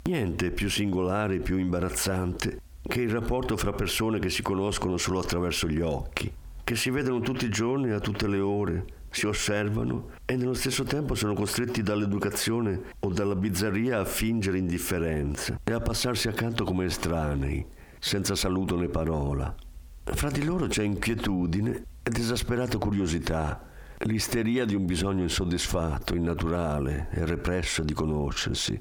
Niente è più singolare e più imbarazzante che il rapporto fra persone che si conoscono solo attraverso gli occhi, che si vedono tutti i giorni e a tutte le ore, si osservano e nello stesso tempo sono costretti dall'educazione o dalla bizzarria a fingere indifferenza e a passarsi accanto come estranei senza saluto né parola. Fra di loro c'è inquietudine ed esasperata curiosità, l'isteria di un bisogno insoddisfatto, innaturale e represso di conoscersi